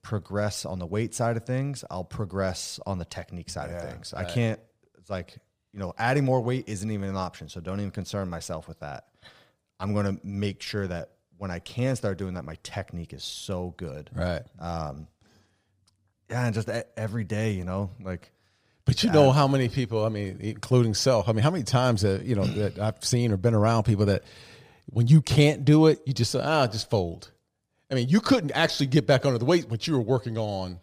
progress on the weight side of things. I'll progress on the technique side yeah, of things. Right. I can't it's like, you know, adding more weight isn't even an option. So don't even concern myself with that. I'm going to make sure that when I can start doing that, my technique is so good. Right. Yeah, um, and just every day, you know, like. But you I, know how many people? I mean, including self. I mean, how many times that you know that I've seen or been around people that, when you can't do it, you just ah just fold. I mean, you couldn't actually get back under the weight, but you were working on